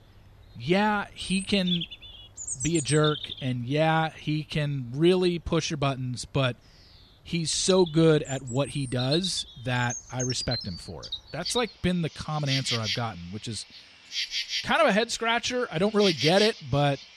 yeah, he can be a jerk, and yeah, he can really push your buttons. But he's so good at what he does that I respect him for it. That's like been the common answer I've gotten, which is kind of a head scratcher i don't really get it but